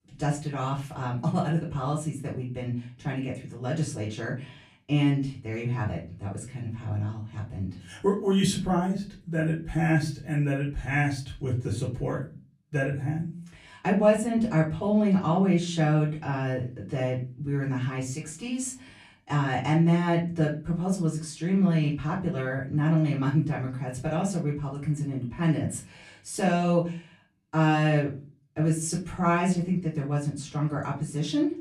dusted off um, a lot of the policies that we'd been trying to get through the legislature. And there you have it. That was kind of how it all happened. Were, were you surprised that it passed and that it passed with the support that it had? I wasn't. Our polling always showed uh, that we were in the high 60s uh, and that the proposal was extremely popular, not only among Democrats, but also Republicans and independents. So uh, I was surprised, I think, that there wasn't stronger opposition